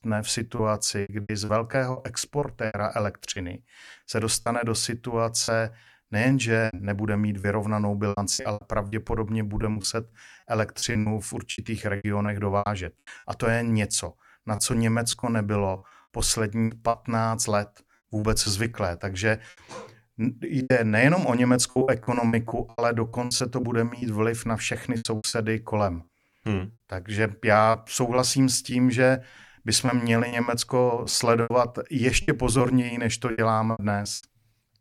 v situaci, kdy z velkého exportéra elektřiny se dostane do situace, nejenže nebude mít vyrovnanou bilanci, ale pravděpodobně bude muset elektřinu v určitých regionech dovážet. A to je něco, na co Německo nebylo posledních 15 let vůbec zvyklé. Takže jde nejenom o německou ekonomiku, ale dokonce to bude mít vliv na všechny sousedy kolem. Hmm. Takže já souhlasím s tím, že by jsme měli Německo sledovat ještě pozorněji, než to děláme dnes.